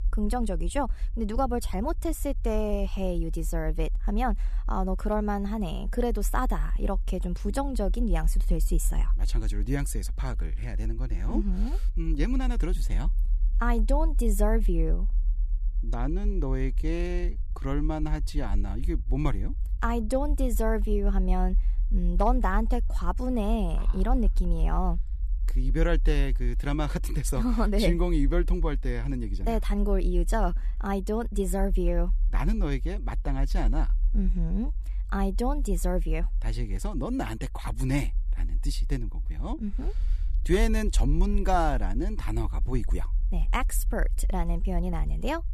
긍정적이죠. 근데 누가 뭘 잘못했을 때 해. you deserve it 하면 아너 어, 그럴 만 하네. 그래도 싸다. 이렇게 좀 부정적인 음. 뉘앙스도 될수 있어요. 마찬가지로 뉘앙스에서 파악을 해야 되는 거네요. 음흠. 음, 예문 하나 들어 주세요. I don't deserve you. 나는 너에게 그럴만하지 않아. 이게 뭔 말이에요? I don't deserve you 하면, 음, 넌 나한테 과부네. 아, 이런 느낌이에요. 그 이별할 때그 드라마 같은 데서 주인공이 네. 이별 통보할 때 하는 얘기잖아요. 네, 단골 이유죠. I don't deserve you. 나는 너에게 마땅하지 않아. Uh-huh. I don't deserve you. 다시 얘기해서, 넌 나한테 과부네. 라는 뜻이 되는 거고요. Uh-huh. 뒤에는 전문가라는 단어가 보이고요. 네, expert 라는 표현이 나왔는데요.